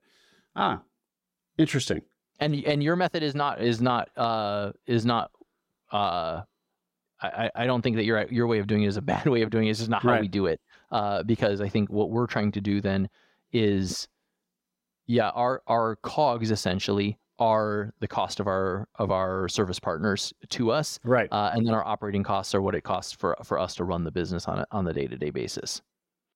Ah, interesting. And and your method is not is not uh, is not. Uh, I, I don't think that your your way of doing it is a bad way of doing it. It's just not how right. we do it. Uh, because I think what we're trying to do then is yeah, our our cogs essentially are the cost of our of our service partners to us. Right. Uh, and then our operating costs are what it costs for for us to run the business on on a day-to-day basis